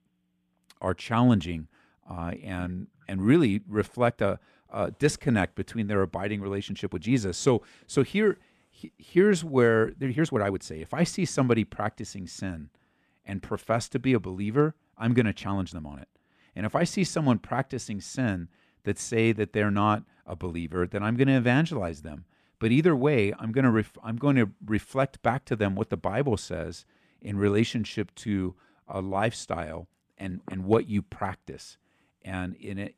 are challenging uh, and and really reflect a uh, disconnect between their abiding relationship with Jesus. So, so here, here's where here's what I would say. If I see somebody practicing sin and profess to be a believer, I'm going to challenge them on it. And if I see someone practicing sin that say that they're not a believer, then I'm going to evangelize them. But either way, I'm going to I'm going to reflect back to them what the Bible says in relationship to a lifestyle and and what you practice. And in it,